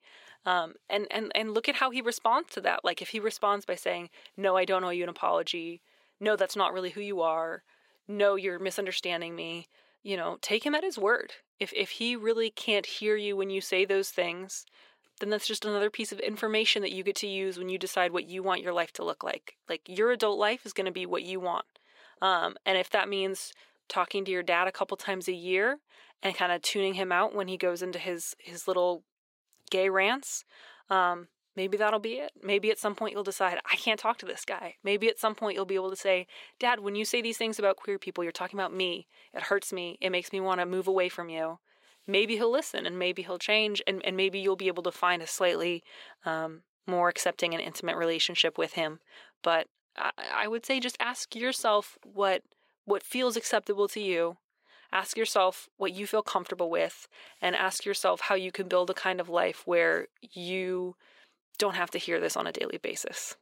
Um, and and and look at how he responds to that. Like if he responds by saying, "No, I don't owe you an apology. No, that's not really who you are. No, you're misunderstanding me. You know, take him at his word. If if he really can't hear you when you say those things." then that's just another piece of information that you get to use when you decide what you want your life to look like like your adult life is going to be what you want um, and if that means talking to your dad a couple times a year and kind of tuning him out when he goes into his, his little gay rants um, maybe that'll be it maybe at some point you'll decide i can't talk to this guy maybe at some point you'll be able to say dad when you say these things about queer people you're talking about me it hurts me it makes me want to move away from you Maybe he'll listen, and maybe he'll change, and, and maybe you'll be able to find a slightly um, more accepting and intimate relationship with him. But I, I would say, just ask yourself what what feels acceptable to you. Ask yourself what you feel comfortable with, and ask yourself how you can build a kind of life where you don't have to hear this on a daily basis.